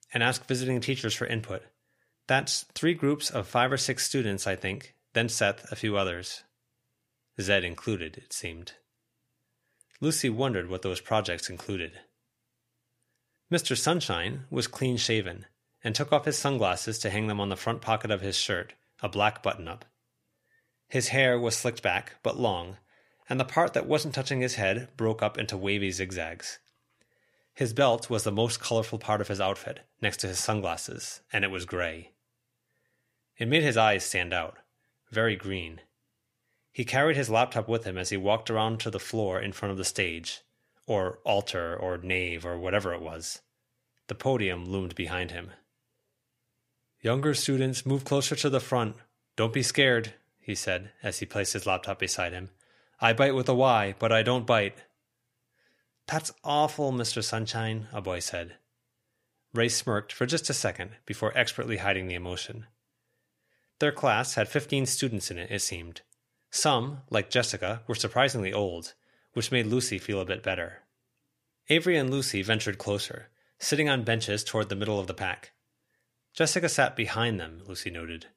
and ask visiting teachers for input. That's three groups of five or six students, I think, then Seth, a few others. Zed included, it seemed. Lucy wondered what those projects included. Mr. Sunshine was clean shaven and took off his sunglasses to hang them on the front pocket of his shirt, a black button up. His hair was slicked back but long. And the part that wasn't touching his head broke up into wavy zigzags. His belt was the most colorful part of his outfit, next to his sunglasses, and it was gray. It made his eyes stand out, very green. He carried his laptop with him as he walked around to the floor in front of the stage, or altar, or nave, or whatever it was. The podium loomed behind him. Younger students, move closer to the front. Don't be scared, he said as he placed his laptop beside him. I bite with a Y, but I don't bite. That's awful, Mr. Sunshine, a boy said. Ray smirked for just a second before expertly hiding the emotion. Their class had fifteen students in it, it seemed. Some, like Jessica, were surprisingly old, which made Lucy feel a bit better. Avery and Lucy ventured closer, sitting on benches toward the middle of the pack. Jessica sat behind them, Lucy noted.